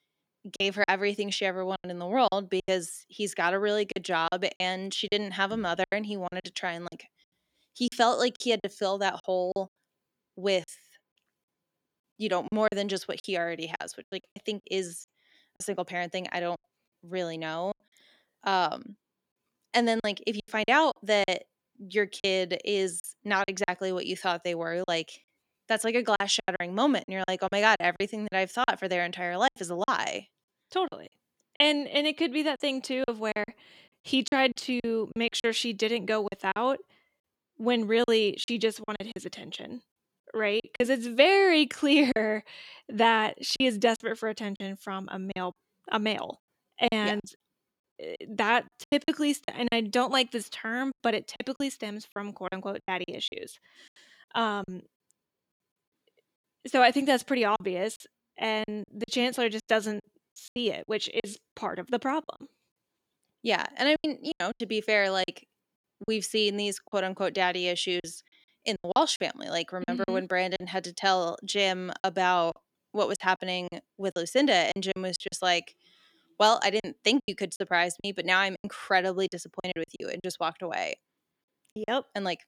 Gave her everything she ever wanted in the world because he's got a really good job and she didn't have a mother. And he wanted to try and like, he felt like he had to fill that hole with, you know, more than just what he already has, which, like, I think is a single parent thing. I don't really know. Um, and then, like, if you find out that your kid is not exactly what you thought they were, like, that's like a glass shattering moment. And you're like, oh my God, everything that I've thought for their entire life is a lie totally and and it could be that thing too of where he tried to make sure she didn't go without when really she just wanted his attention right because it's very clear that she is desperate for attention from a male a male and yeah. that typically st- and i don't like this term but it typically stems from quote-unquote daddy issues um so i think that's pretty obvious and the chancellor just doesn't See it, which is part of the problem. Yeah. And I mean, you know, to be fair, like we've seen these quote unquote daddy issues in the Walsh family. Like, remember mm-hmm. when Brandon had to tell Jim about what was happening with Lucinda and Jim was just like, Well, I didn't think you could surprise me, but now I'm incredibly disappointed with you and just walked away. Yep. And like,